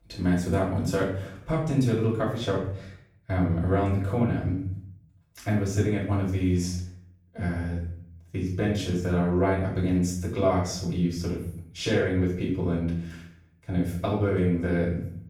to mess with that one. So I popped into a little coffee shop um around the corner and was sitting at one of these uh these benches that are right up against the glass where you sort of sharing with people and kind of elbowing the